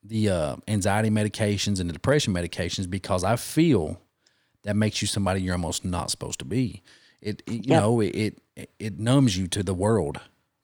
the uh anxiety medications and the depression medications because I feel that makes you somebody you're almost not supposed to be. It, it you yep. know it, it it numbs you to the world